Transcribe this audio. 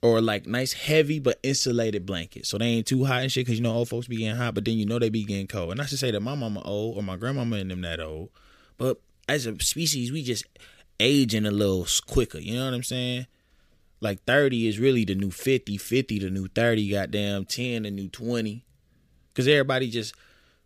or like nice heavy but insulated blankets so they ain't too hot and shit because you know old folks be getting hot but then you know they be getting cold and i should say that my mama old or my grandmama and them that old but as a species we just aging a little quicker you know what i'm saying like 30 is really the new 50 50 the new 30 goddamn 10 the new 20 because everybody just